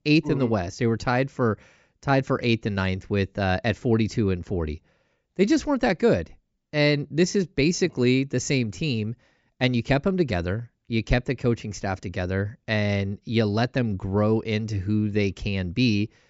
mm-hmm. in the west they were tied for tied for eighth and ninth with uh, at 42 and 40 they just weren't that good and this is basically the same team and you kept them together you kept the coaching staff together, and you let them grow into who they can be.